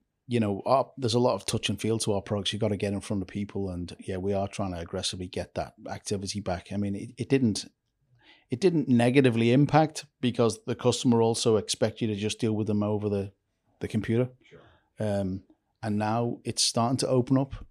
you know, our, there's a lot of touch and feel to our products. You've got to get in front of people and yeah, we are trying to aggressively get that activity back. I mean, it, it didn't, it didn't negatively impact because the customer also expect you to just deal with them over the, the computer. Sure. Um, and now it's starting to open up.